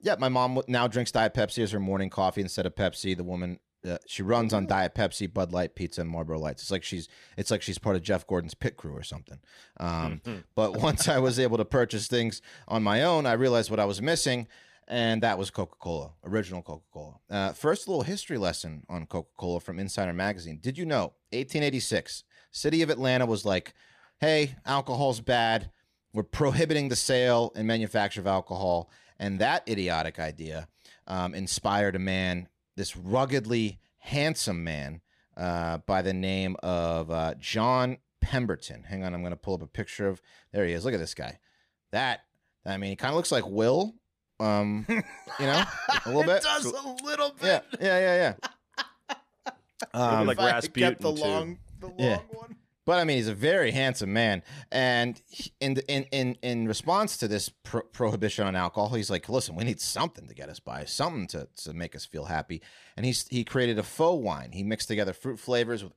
yeah my mom now drinks diet pepsi as her morning coffee instead of pepsi the woman uh, she runs on diet pepsi bud light pizza and marlboro lights it's like she's it's like she's part of jeff gordon's pit crew or something um but once i was able to purchase things on my own i realized what i was missing and that was coca-cola original coca-cola uh first little history lesson on coca-cola from insider magazine did you know 1886 city of atlanta was like hey alcohol's bad we're prohibiting the sale and manufacture of alcohol. And that idiotic idea um, inspired a man, this ruggedly handsome man uh, by the name of uh, John Pemberton. Hang on. I'm going to pull up a picture of there he is. Look at this guy that I mean, he kind of looks like Will, um, you know, a little it bit. Does so, a little bit. Yeah, yeah, yeah. yeah. Um, like um, I Rasputin kept the, too. Long, the long yeah. one. But I mean, he's a very handsome man, and in the, in, in, in response to this pro- prohibition on alcohol, he's like, "Listen, we need something to get us by, something to, to make us feel happy." And he he created a faux wine. He mixed together fruit flavors with